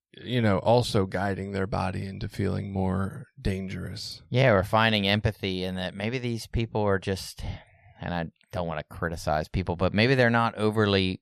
you know also guiding their body into feeling more dangerous yeah or finding empathy in that maybe these people are just and i don't want to criticize people but maybe they're not overly